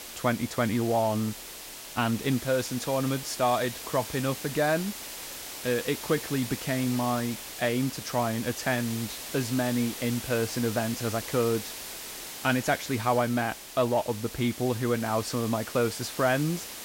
and in person tournaments started cropping up again, uh, it quickly became my aim to try and attend as many in person events as I could. And it's actually how I met a lot of the people who are now some of my closest friends.